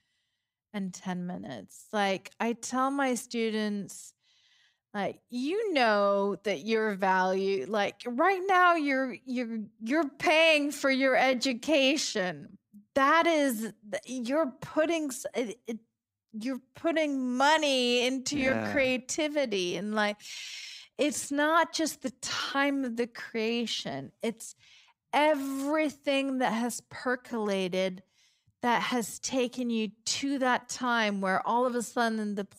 and 10 minutes. Like I tell my students, like, you know that your value, like right now, you're you're you're paying for your education. That is you're putting it. You're putting money into yeah. your creativity. And like, it's not just the time of the creation, it's everything that has percolated that has taken you to that time where all of a sudden the